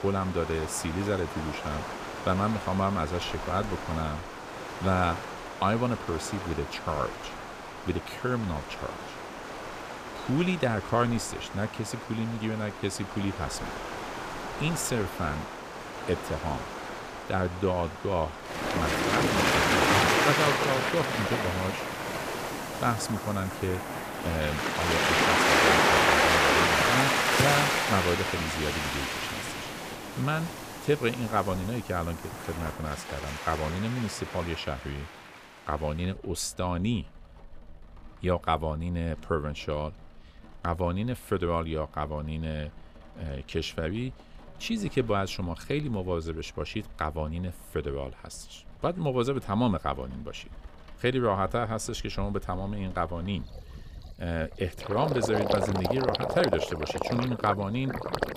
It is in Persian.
داده سیلی زده تو گوشم و من میخوام با هم ازش شکایت بکنم و I want with a charge with a charge. پولی در کار نیستش نه کسی پولی میگیره نه کسی پولی پس میده این صرفا اتهام در دادگاه مطرح میشه و دادگاه اونجا باهاش بحث میکنن که آیا این شخص واقعا کار انجام داده یا نه و موارد خیلی زیادی دیگه ای توش هستش من طبق این هایی که الان خدمتون از کردم قوانین مونسیپال یا شهری قوانین استانی یا قوانین پروینشال قوانین فدرال یا قوانین کشوری چیزی که باید شما خیلی مواظبش باشید قوانین فدرال هستش باید مواظب تمام قوانین باشید خیلی راحتتر هستش که شما به تمام این قوانین احترام بذارید و زندگی راحتتری داشته باشید چون این قوانین